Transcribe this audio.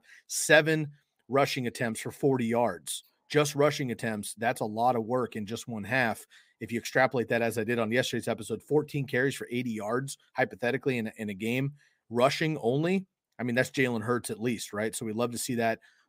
Seven rushing attempts for 40 yards. Just rushing attempts, that's a lot of work in just one half. If you extrapolate that, as I did on yesterday's episode, 14 carries for 80 yards, hypothetically, in a, in a game. Rushing only, I mean, that's Jalen Hurts at least, right? So we'd love to see that.